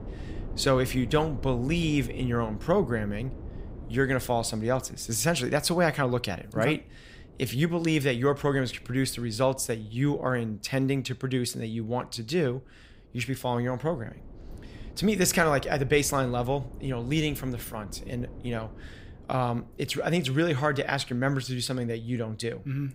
So if you don't believe in your own programming, you're gonna follow somebody else's. It's essentially that's the way I kind of look at it, right? Okay. If you believe that your program is to produce the results that you are intending to produce and that you want to do, you should be following your own programming. To me, this is kind of like at the baseline level, you know, leading from the front, and you know, um, it's I think it's really hard to ask your members to do something that you don't do.